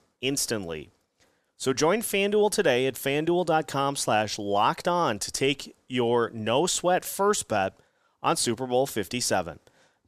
instantly so join fanduel today at fanduel.com slash locked on to take your no sweat first bet on super bowl 57